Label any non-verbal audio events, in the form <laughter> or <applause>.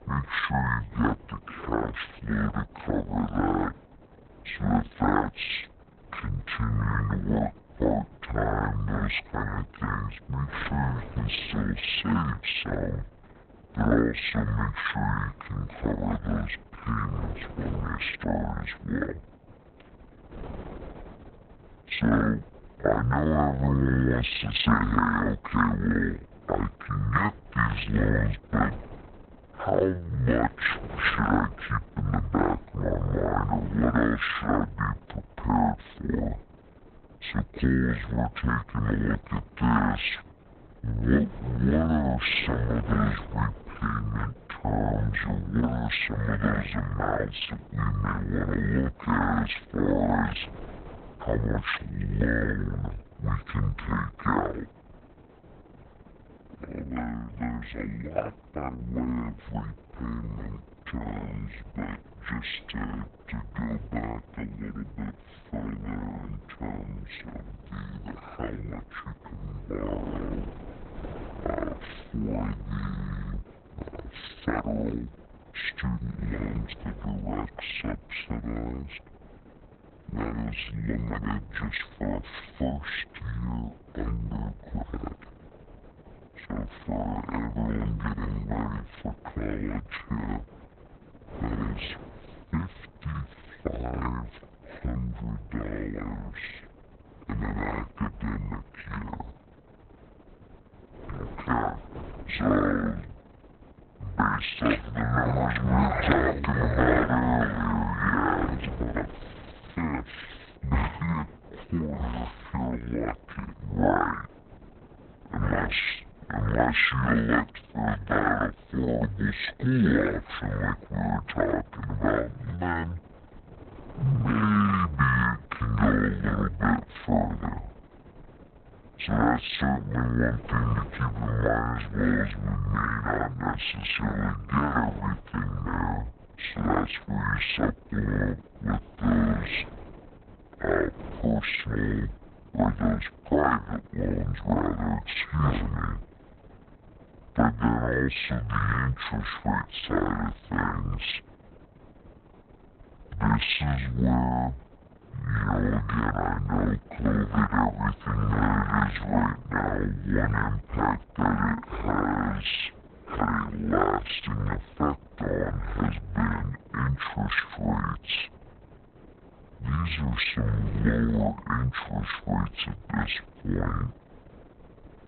make sure you've got the cash flow to cover that. So if that's continuing to work part-time, those kind of things, make sure you can still save some, but also make sure you can cover those payments when they start as well. So I know everyone wants to say, hey, okay, well, I can get these loans, but how much should I keep in the back of my mind or what else should I be prepared for? So Cole, as we're taking a look at this, what what are some of those repayment terms or what are some of those amounts that we may want to look at as far as how much loan we can take out? Well, there, there's a lot by way of repayment terms, but just to, to go back a little bit further in terms of the, the how much you can borrow uh, for the uh, federal student loans, the direct subsidized, and that is limited just for a first-year undergrad. So for everyone getting ready for college here, that is $5,500 in an academic year. Okay. Yeah. So based That's off of the numbers we were talking about <laughs> earlier, yeah. That's about a fifth, maybe a quarter <laughs> if you're lucky. Right. Unless yeah. unless you elect for that affordable school option like we were talking about, and then maybe it can go a little bit further. So that's certainly one thing to keep in mind as well as we may not necessarily get everything there. So that's where you supplement with those uh, personal or those private loans rather, excuse right. me. But then also the interest rate side of things. This is where you know again I know COVID everything that it is right now. One impact that it has had a lasting effect on has been interest rates. These are some lower interest rates at this point.